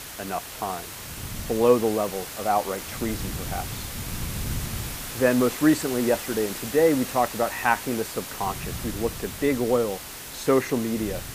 enough time, below the level of outright treason, perhaps. Then most recently yesterday and today we talked about hacking the subconscious. We looked at big oil, social media